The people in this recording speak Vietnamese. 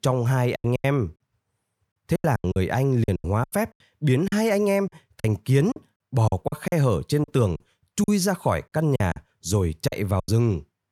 trong hai anh em thế là người anh liền hóa phép biến hai anh em thành kiến bò qua khe hở trên tường chui ra khỏi căn nhà rồi chạy vào rừng